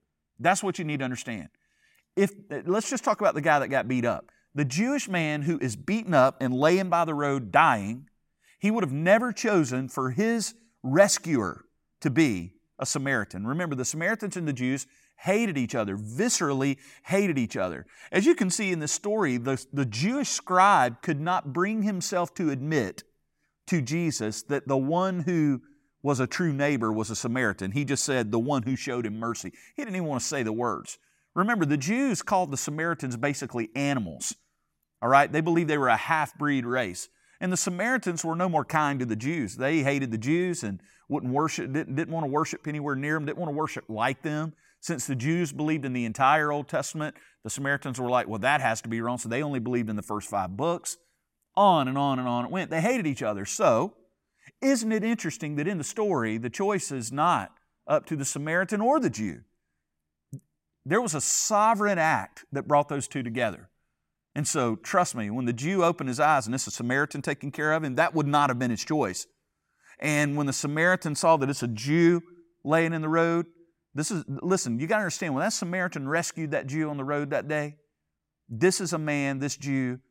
That's what you need to understand. If, let's just talk about the guy that got beat up. The Jewish man who is beaten up and laying by the road dying, he would have never chosen for his rescuer to be a Samaritan. Remember, the Samaritans and the Jews hated each other, viscerally hated each other. As you can see in this story, the, the Jewish scribe could not bring himself to admit to Jesus that the one who was a true neighbor was a Samaritan. He just said, the one who showed him mercy. He didn't even want to say the words. Remember, the Jews called the Samaritans basically animals all right they believed they were a half-breed race and the samaritans were no more kind to the jews they hated the jews and wouldn't worship, didn't, didn't want to worship anywhere near them didn't want to worship like them since the jews believed in the entire old testament the samaritans were like well that has to be wrong so they only believed in the first five books on and on and on it went they hated each other so isn't it interesting that in the story the choice is not up to the samaritan or the jew there was a sovereign act that brought those two together and so trust me when the jew opened his eyes and this is a samaritan taking care of him that would not have been his choice and when the samaritan saw that it's a jew laying in the road this is listen you got to understand when that samaritan rescued that jew on the road that day this is a man this jew